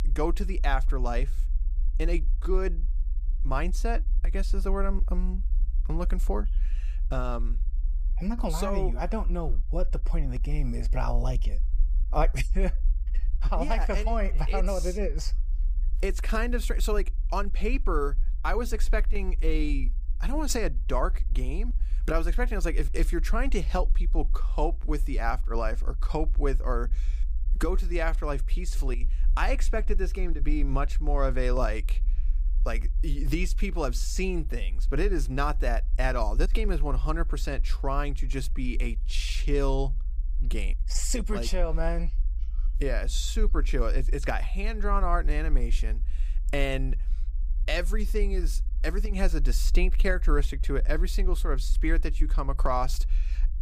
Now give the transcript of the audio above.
go to the afterlife in a good mindset. I guess is the word I'm I'm I'm looking for. Um, I'm not gonna so, lie to you. I don't know what the point of the game is, but I like it. I- I yeah, like the point, but I don't know what it is. It's kind of strange. So, like, on paper, I was expecting a, I don't want to say a dark game, but I was expecting, I was like, if if you're trying to help people cope with the afterlife or cope with or go to the afterlife peacefully, I expected this game to be much more of a, like, like these people have seen things, but it is not that at all. This game is 100% trying to just be a chill game. Super like, chill, man. Yeah, it's super chill. It's got hand drawn art and animation, and everything is everything has a distinct characteristic to it. Every single sort of spirit that you come across,